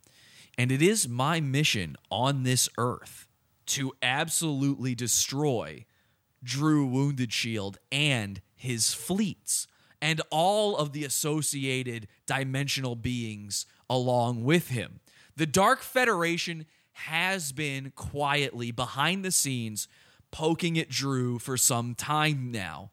And it is my mission on this earth to absolutely destroy. Drew Wounded Shield and his fleets, and all of the associated dimensional beings along with him. The Dark Federation has been quietly behind the scenes poking at Drew for some time now.